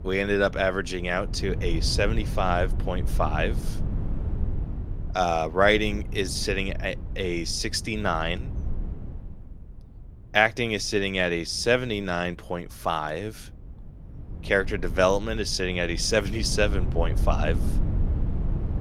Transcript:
we ended up averaging out to a seventy-five point uh, five. Writing is sitting at a sixty-nine. Acting is sitting at a seventy-nine point five. Character development is sitting at a seventy-seven point five.